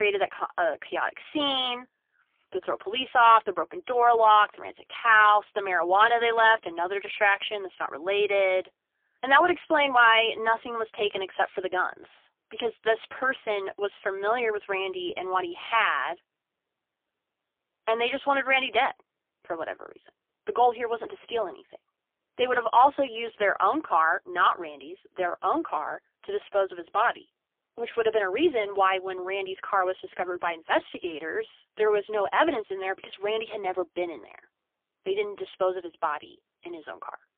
that chaotic scene to throw police off, the broken door lock, the ransacked house, the marijuana they left, another distraction that's not related. And that would explain why nothing was taken except for the guns, because this person was familiar with Randy and what he had, and they just wanted Randy dead for whatever reason. The goal here wasn't to steal anything. They would have also used their own car, not Randy's, their own car, to dispose of his body. Which would have been a reason why, when Randy's car was discovered by investigators, there was no evidence in there because Randy had never been in there. They didn't dispose of his body in his own car.